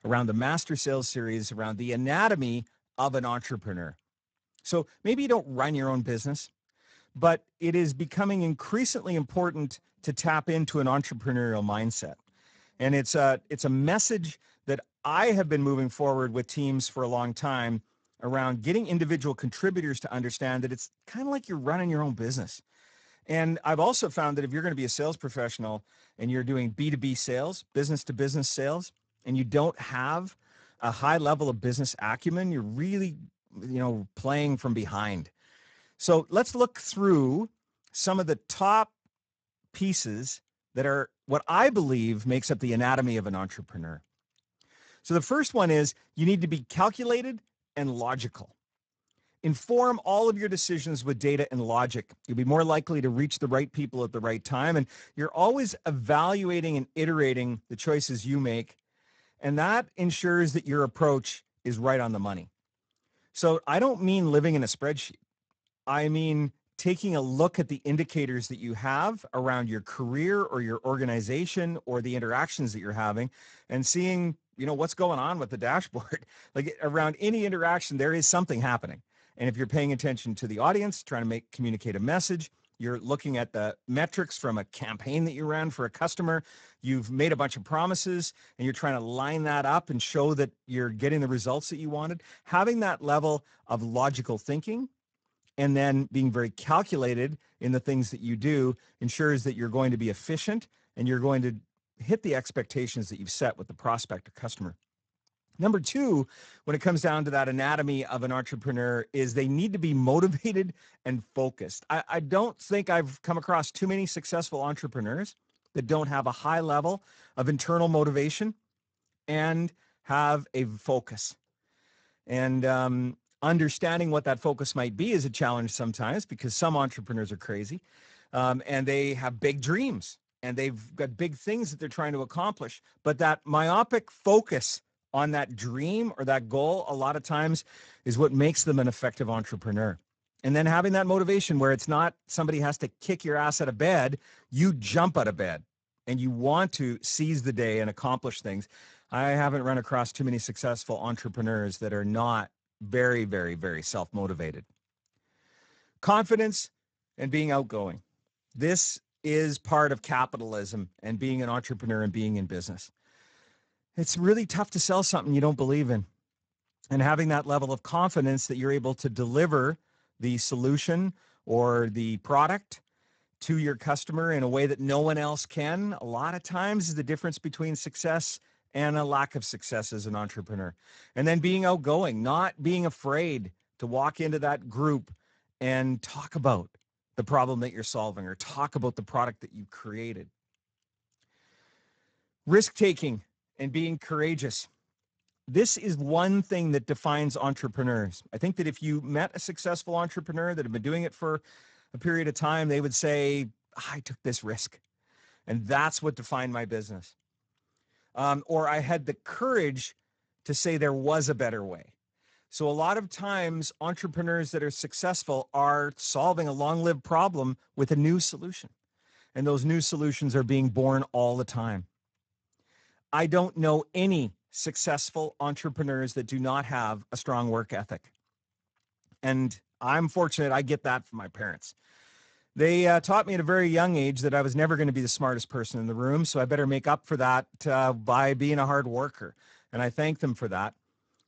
around the master sales series around the anatomy of an entrepreneur. So maybe you don't run your own business, but it is becoming increasingly important to tap into an entrepreneurial mindset and it's a, it's a message that i have been moving forward with teams for a long time around getting individual contributors to understand that it's kind of like you're running your own business. And i've also found that if you're going to be a sales professional and you're doing b2b sales, business to business sales and you don't have a high level of business acumen, you're really you know playing from behind. So let's look through some of the top pieces that are what I believe makes up the anatomy of an entrepreneur. So, the first one is you need to be calculated and logical. Inform all of your decisions with data and logic. You'll be more likely to reach the right people at the right time. And you're always evaluating and iterating the choices you make. And that ensures that your approach is right on the money. So, I don't mean living in a spreadsheet. I mean, taking a look at the indicators that you have around your career or your organization or the interactions that you're having and seeing you know what's going on with the dashboard like around any interaction there is something happening and if you're paying attention to the audience trying to make communicate a message you're looking at the metrics from a campaign that you ran for a customer you've made a bunch of promises and you're trying to line that up and show that you're getting the results that you wanted having that level of logical thinking and then being very calculated in the things that you do ensures that you're going to be efficient and you're going to hit the expectations that you've set with the prospect or customer. Number two, when it comes down to that anatomy of an entrepreneur, is they need to be motivated and focused. I, I don't think I've come across too many successful entrepreneurs that don't have a high level of internal motivation and have a focus. And, um, Understanding what that focus might be is a challenge sometimes because some entrepreneurs are crazy um, and they have big dreams and they've got big things that they're trying to accomplish. But that myopic focus on that dream or that goal, a lot of times, is what makes them an effective entrepreneur. And then having that motivation where it's not somebody has to kick your ass out of bed, you jump out of bed and you want to seize the day and accomplish things. I haven't run across too many successful entrepreneurs that are not. Very, very, very self motivated. Confidence and being outgoing. This is part of capitalism and being an entrepreneur and being in business. It's really tough to sell something you don't believe in. And having that level of confidence that you're able to deliver the solution or the product to your customer in a way that no one else can, a lot of times, is the difference between success. And a lack of success as an entrepreneur. And then being outgoing, not being afraid to walk into that group and talk about the problem that you're solving or talk about the product that you've created. Risk taking and being courageous. This is one thing that defines entrepreneurs. I think that if you met a successful entrepreneur that had been doing it for a period of time, they would say, I took this risk. And that's what defined my business. Um, or I had the courage to say there was a better way. So, a lot of times, entrepreneurs that are successful are solving a long lived problem with a new solution. And those new solutions are being born all the time. I don't know any successful entrepreneurs that do not have a strong work ethic. And I'm fortunate, I get that from my parents. They uh, taught me at a very young age that I was never going to be the smartest person in the room, so I better make up for that uh, by being a hard worker. And I thank them for that.